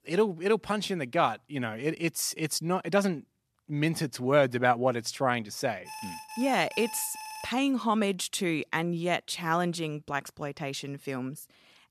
it'll it'll punch in the gut. You know, it, it's it's not it doesn't mince its words about what it's trying to say. Mm. Yeah, it's paying homage to and yet challenging black exploitation films,